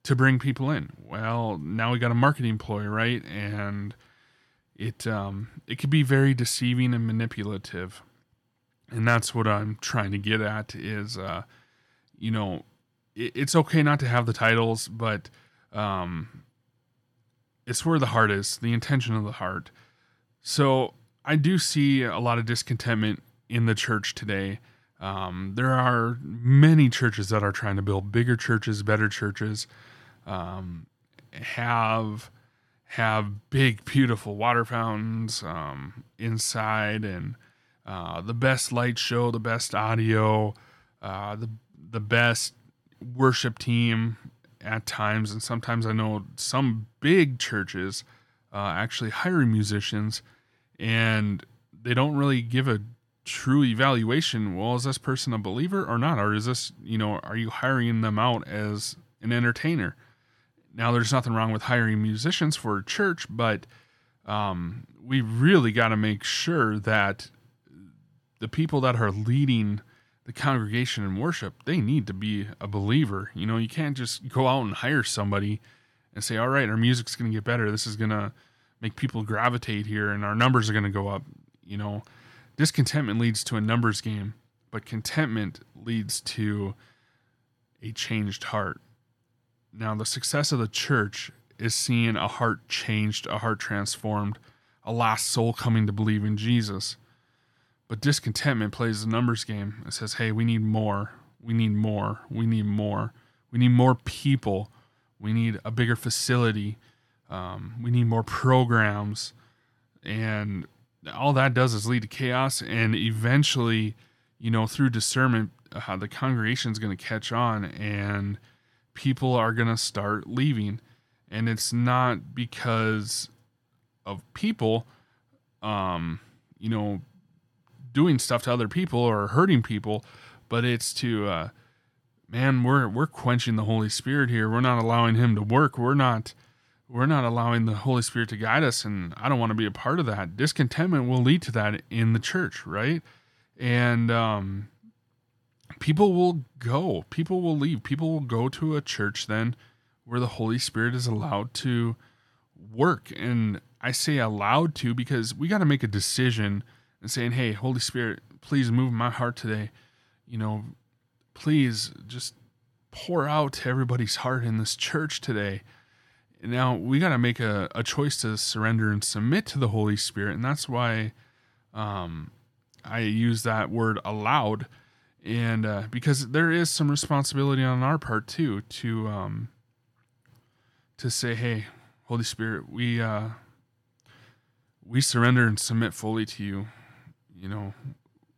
to bring people in? Well, now we got a marketing ploy, right? And it um, it can be very deceiving and manipulative. And that's what I'm trying to get at is, uh, you know, it, it's okay not to have the titles, but um, it's where the heart is—the intention of the heart so i do see a lot of discontentment in the church today. Um, there are many churches that are trying to build bigger churches, better churches, um, have, have big, beautiful water fountains um, inside, and uh, the best light show, the best audio, uh, the, the best worship team at times. and sometimes i know some big churches uh, actually hiring musicians. And they don't really give a true evaluation. Well, is this person a believer or not? Or is this, you know, are you hiring them out as an entertainer? Now, there's nothing wrong with hiring musicians for a church, but um, we really got to make sure that the people that are leading the congregation in worship, they need to be a believer. You know, you can't just go out and hire somebody and say, all right, our music's going to get better. This is going to make people gravitate here and our numbers are going to go up you know discontentment leads to a numbers game but contentment leads to a changed heart. Now the success of the church is seeing a heart changed, a heart transformed, a last soul coming to believe in Jesus. but discontentment plays a numbers game it says hey we need more we need more we need more. we need more people we need a bigger facility, um, we need more programs and all that does is lead to chaos and eventually you know through discernment how uh, the congregation is going to catch on and people are going to start leaving and it's not because of people um you know doing stuff to other people or hurting people but it's to uh man we're we're quenching the holy spirit here we're not allowing him to work we're not we're not allowing the holy spirit to guide us and i don't want to be a part of that discontentment will lead to that in the church right and um, people will go people will leave people will go to a church then where the holy spirit is allowed to work and i say allowed to because we got to make a decision and saying hey holy spirit please move my heart today you know please just pour out to everybody's heart in this church today now we got to make a, a choice to surrender and submit to the Holy Spirit, and that's why um, I use that word aloud. And uh, because there is some responsibility on our part, too, to, um, to say, Hey, Holy Spirit, we, uh, we surrender and submit fully to you. You know,